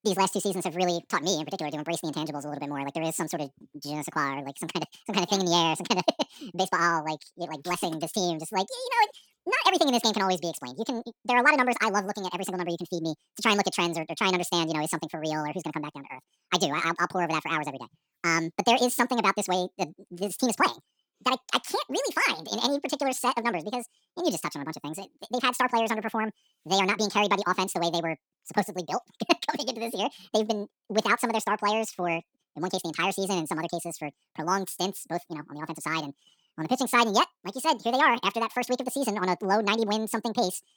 these last two seasons have really taught me, in particular, to embrace the intangibles a little bit more. Like there is some sort of je ne sais quoi, or like some kind of some kind of yeah. thing in the air, some kind of baseball, owl, like like blessing this team, just like yeah, you know it not everything in this game can always be explained you can there are a lot of numbers i love looking at every single number you can feed me to try and look at trends or, or try and understand you know is something for real or who's going to come back down to earth i do I, i'll i'll pore over that for hours every day um but there is something about this way that this team is playing that i i can't really find in any particular set of numbers because and you just touched on a bunch of things they've had star players underperform they are not being carried by the offense the way they were supposedly built coming into this year they've been without some of their star players for in one case the entire season and in some other cases for prolonged stints both you know on the offensive side and on the pitching side and yet like you said here they are after that first week of the season on a low 90 win something pace